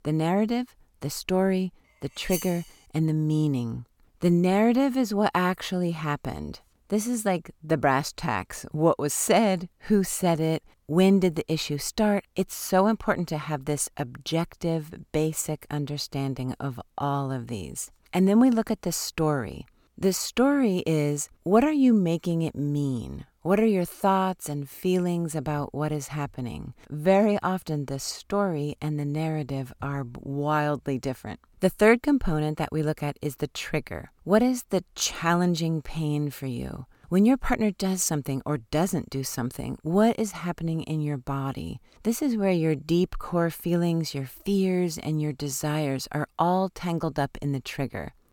the narrative, the story, the trigger, and the meaning. The narrative is what actually happened. This is like the brass tacks. What was said? Who said it? When did the issue start? It's so important to have this objective, basic understanding of all of these. And then we look at the story. The story is what are you making it mean? What are your thoughts and feelings about what is happening? Very often, the story and the narrative are wildly different. The third component that we look at is the trigger. What is the challenging pain for you? When your partner does something or doesn't do something, what is happening in your body? This is where your deep core feelings, your fears, and your desires are all tangled up in the trigger.